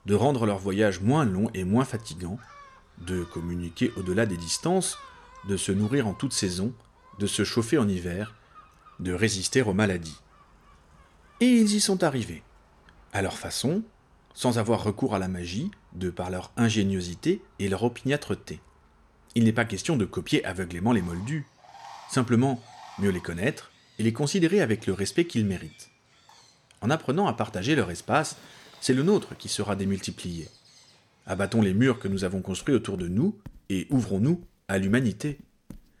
de rendre leurs voyages moins longs et moins fatigants, de communiquer au-delà des distances, de se nourrir en toute saison, de se chauffer en hiver, de résister aux maladies. Et ils y sont arrivés. À leur façon, sans avoir recours à la magie, de par leur ingéniosité et leur opiniâtreté. Il n'est pas question de copier aveuglément les moldus, simplement mieux les connaître et les considérer avec le respect qu'ils méritent. En apprenant à partager leur espace, c'est le nôtre qui sera démultiplié. Abattons les murs que nous avons construits autour de nous et ouvrons-nous à l'humanité.